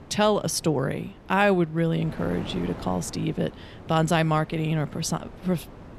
tell a story I would really encourage you to call Steve at bonsai marketing or Person-